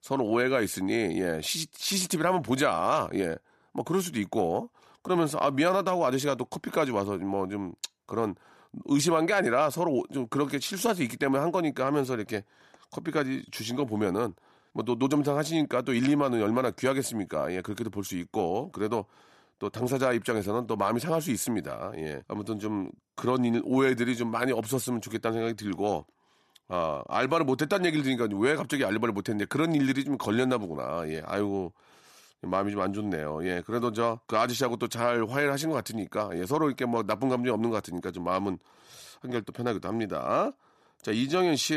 서로 오해가 있으니, 예, CCTV를 한번 보자. 예, 뭐, 그럴 수도 있고. 그러면서, 아, 미안하다고 아저씨가 또 커피까지 와서, 뭐, 좀, 그런, 의심한 게 아니라 서로 좀 그렇게 실수할 수 있기 때문에 한 거니까 하면서 이렇게 커피까지 주신 거 보면은, 뭐또 노점상 하시니까 또 1, 2만은 얼마나 귀하겠습니까. 예, 그렇게도 볼수 있고, 그래도 또 당사자 입장에서는 또 마음이 상할 수 있습니다. 예, 아무튼 좀, 그런 오해들이 좀 많이 없었으면 좋겠다는 생각이 들고, 아, 알바를 못했다는 얘기를 들으니까왜 갑자기 알바를 못했는데, 그런 일들이 좀 걸렸나 보구나. 예, 아이고. 마음이 좀안 좋네요 예 그래도 저그 아저씨하고 또잘 화해를 하신 것 같으니까 예 서로 이렇게 뭐 나쁜 감정이 없는 것 같으니까 좀 마음은 한결 또 편하기도 합니다